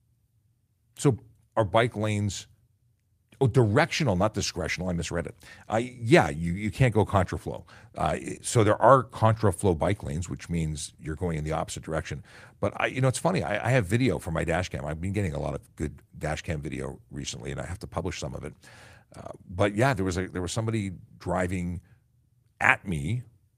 So, are bike lanes oh, directional, not discretional? I misread it. Uh, yeah, you you can't go contra flow. Uh, so, there are contra flow bike lanes, which means you're going in the opposite direction. But, I, you know, it's funny. I, I have video for my dashcam. I've been getting a lot of good dashcam video recently, and I have to publish some of it. Uh, but yeah, there was a, there was somebody driving at me